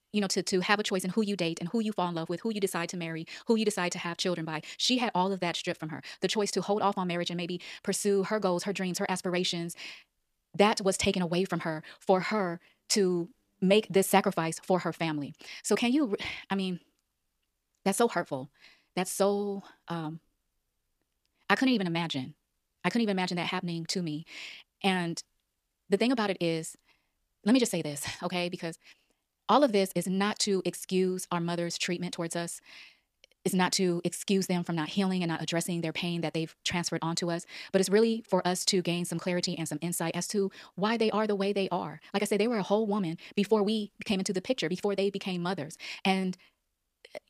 you know, to, to have a choice in who you date and who you fall in love with, who you decide to marry, who you decide to have children by. She had all of that stripped from her. The choice to hold off on marriage and maybe pursue her goals, her dreams, her aspirations, that was taken away from her for her to make this sacrifice for her family. So, can you, I mean, that's so hurtful. That's so, um, I couldn't even imagine. I couldn't even imagine that happening to me. And the thing about it is, let me just say this, okay? Because all of this is not to excuse our mother's treatment towards us. Is not to excuse them from not healing and not addressing their pain that they've transferred onto us, but it's really for us to gain some clarity and some insight as to why they are the way they are. Like I said, they were a whole woman before we came into the picture, before they became mothers. And